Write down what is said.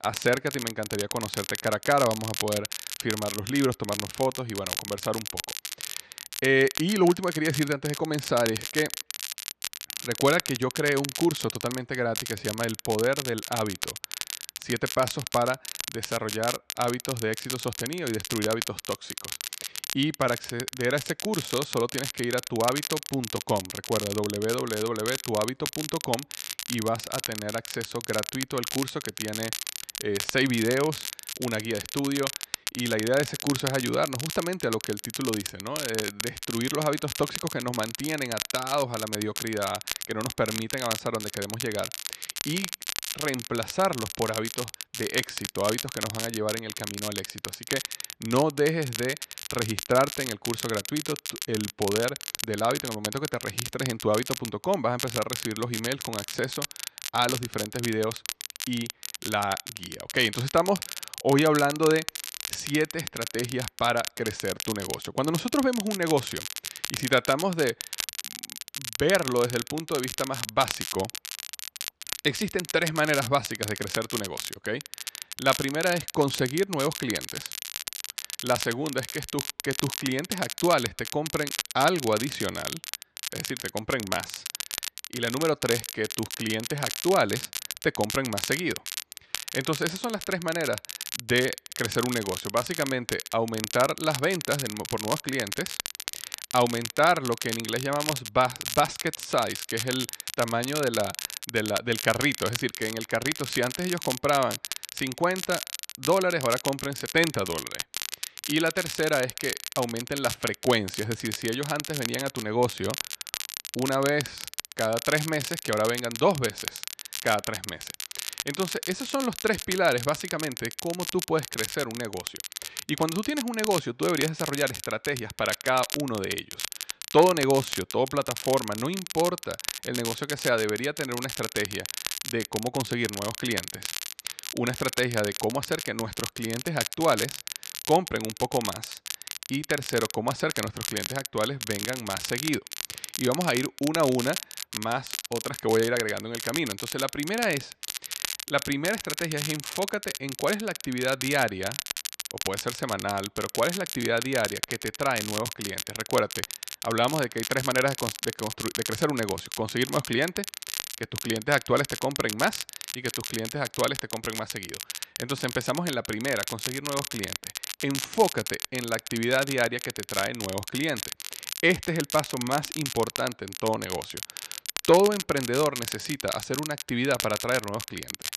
acércate y me encantaría conocerte cara a cara. Vamos a poder firmar los libros, tomarnos fotos y, bueno, conversar un poco. Eh, y lo último que quería decirte antes de comenzar es que Recuerda que yo creé un curso totalmente gratis que se llama El Poder del Hábito. Siete pasos para desarrollar hábitos de éxito sostenido y destruir hábitos tóxicos. Y para acceder a ese curso solo tienes que ir a tuhabito.com. Recuerda, www.tuhabito.com y vas a tener acceso gratuito al curso que tiene eh, seis videos, una guía de estudio... Y la idea de ese curso es ayudarnos justamente a lo que el título dice, ¿no? Eh, destruir los hábitos tóxicos que nos mantienen atados a la mediocridad, que no nos permiten avanzar donde queremos llegar y reemplazarlos por hábitos de éxito, hábitos que nos van a llevar en el camino al éxito. Así que no dejes de registrarte en el curso gratuito, tu, el poder del hábito, en el momento que te registres en hábito.com, vas a empezar a recibir los emails con acceso a los diferentes videos y la guía. Ok, entonces estamos hoy hablando de siete estrategias para crecer tu negocio cuando nosotros vemos un negocio y si tratamos de verlo desde el punto de vista más básico existen tres maneras básicas de crecer tu negocio. ¿okay? la primera es conseguir nuevos clientes la segunda es, que, es tu, que tus clientes actuales te compren algo adicional es decir te compren más y la número tres que tus clientes actuales te compren más seguido entonces esas son las tres maneras de crecer un negocio. Básicamente, aumentar las ventas de, por nuevos clientes, aumentar lo que en inglés llamamos bas, basket size, que es el tamaño de la, de la, del carrito. Es decir, que en el carrito, si antes ellos compraban 50 dólares, ahora compren 70 dólares. Y la tercera es que aumenten la frecuencia, es decir, si ellos antes venían a tu negocio una vez cada tres meses, que ahora vengan dos veces cada tres meses. Entonces, esos son los tres pilares básicamente de cómo tú puedes crecer un negocio. Y cuando tú tienes un negocio, tú deberías desarrollar estrategias para cada uno de ellos. Todo negocio, toda plataforma, no importa el negocio que sea, debería tener una estrategia de cómo conseguir nuevos clientes, una estrategia de cómo hacer que nuestros clientes actuales compren un poco más y tercero, cómo hacer que nuestros clientes actuales vengan más seguido. Y vamos a ir una a una más otras que voy a ir agregando en el camino. Entonces, la primera es... La primera estrategia es enfócate en cuál es la actividad diaria, o puede ser semanal, pero cuál es la actividad diaria que te trae nuevos clientes. Recuérdate, hablamos de que hay tres maneras de, constru- de crecer un negocio. Conseguir nuevos clientes, que tus clientes actuales te compren más y que tus clientes actuales te compren más seguido. Entonces empezamos en la primera, conseguir nuevos clientes. Enfócate en la actividad diaria que te trae nuevos clientes. Este es el paso más importante en todo negocio. Todo emprendedor necesita hacer una actividad para atraer nuevos clientes.